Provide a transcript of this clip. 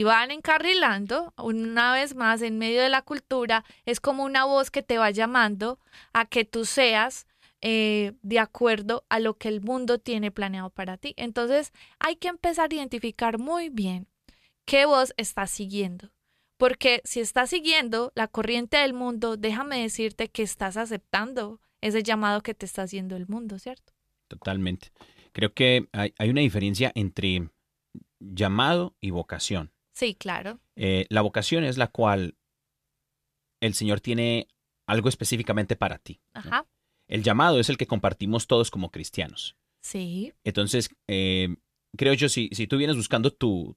van encarrilando, una vez más, en medio de la cultura, es como una voz que te va llamando a que tú seas eh, de acuerdo a lo que el mundo tiene planeado para ti. Entonces, hay que empezar a identificar muy bien qué voz estás siguiendo. Porque si estás siguiendo la corriente del mundo, déjame decirte que estás aceptando ese llamado que te está haciendo el mundo, ¿cierto? Totalmente. Creo que hay una diferencia entre llamado y vocación. Sí, claro. Eh, la vocación es la cual el Señor tiene algo específicamente para ti. ¿no? Ajá. El llamado es el que compartimos todos como cristianos. Sí. Entonces, eh, creo yo, si, si tú vienes buscando tu,